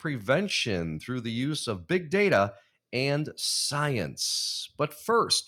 through the use of big data and science. But first,